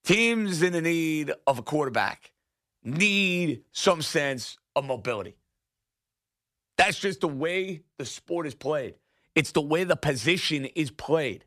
Teams in the need of a quarterback. Need some sense of mobility. That's just the way the sport is played. It's the way the position is played.